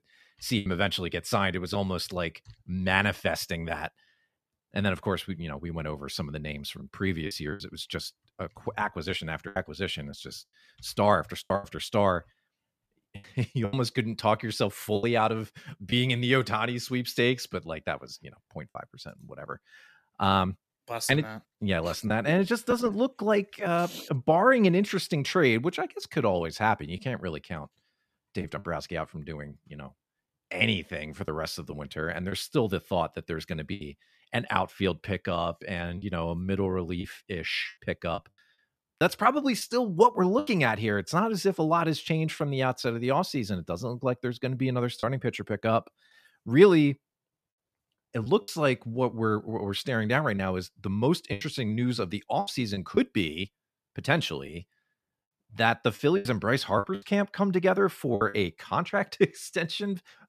see him eventually get signed. It was almost like manifesting that. And then, of course, we you know we went over some of the names from previous years. It was just acquisition after acquisition. It's just star after star after star you almost couldn't talk yourself fully out of being in the otani sweepstakes but like that was you know 0.5% whatever um plus and it, that. yeah less than that and it just doesn't look like uh barring an interesting trade which i guess could always happen you can't really count dave dombrowski out from doing you know anything for the rest of the winter and there's still the thought that there's going to be an outfield pickup and you know a middle relief-ish pickup that's probably still what we're looking at here. It's not as if a lot has changed from the outset of the offseason. It doesn't look like there's going to be another starting pitcher pickup. Really, it looks like what we're what we're staring down right now is the most interesting news of the offseason could be potentially that the Phillies and Bryce Harper's camp come together for a contract extension